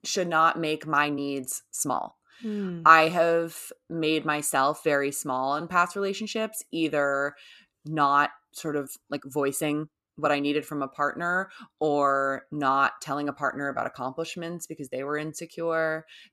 Should not make my needs small. Mm. I have made myself very small in past relationships, either not sort of like voicing what I needed from a partner or not telling a partner about accomplishments because they were insecure,